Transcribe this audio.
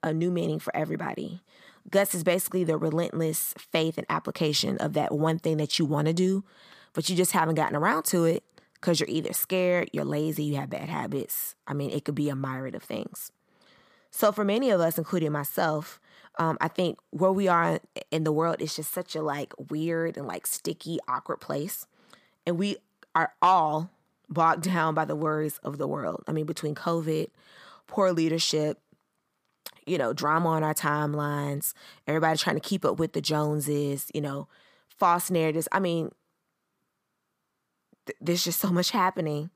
a new meaning for everybody gus is basically the relentless faith and application of that one thing that you want to do but you just haven't gotten around to it because you're either scared you're lazy you have bad habits i mean it could be a myriad of things so for many of us including myself um, i think where we are in the world is just such a like weird and like sticky awkward place and we are all bogged down by the worries of the world i mean between covid poor leadership you know drama on our timelines. Everybody trying to keep up with the Joneses. You know false narratives. I mean, th- there's just so much happening